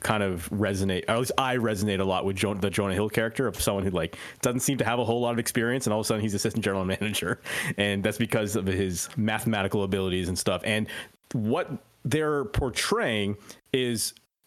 kind of resonate, or at least I resonate a lot with jo- the Jonah Hill character of someone who like doesn't seem to have a whole lot of experience. And all of a sudden he's assistant general manager. And that's because of his mathematical abilities and stuff. And what they're portraying is